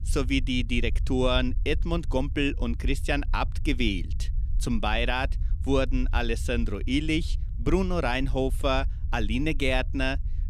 sowie die Direktoren Edmund Gumpel und Christian Abt gewählt. Zum Beirat wurden Alessandro Illich, Bruno Reinhofer, Aline Gärtner,